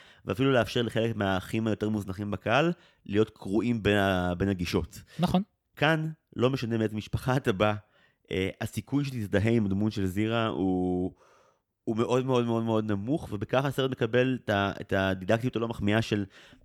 ואפילו לאפשר לחלק מהאחים היותר מוזנחים בקהל להיות קרועים בין הגישות. נכון. כאן לא משנה מאיזה את משפחה אתה בא. Uh, הסיכוי שתזדהה עם הדמות של זירה הוא, הוא מאוד מאוד מאוד מאוד נמוך ובכך הסרט מקבל את, את הדידקטיות הלא מחמיאה של